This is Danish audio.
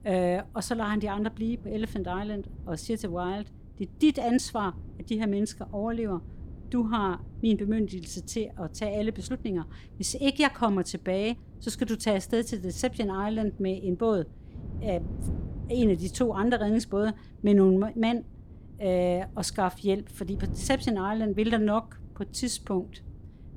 og så lader han de andre blive på Elephant Island og siger til Wild, det er dit ansvar, at de her mennesker overlever. Du har min bemyndelse til at tage alle beslutninger. Hvis ikke jeg kommer tilbage, så skal du tage afsted til Deception Island med en båd, en af de to andre redningsbåde, med nogle mænd og skaffe hjælp. Fordi på Deception Island vil der nok på et tidspunkt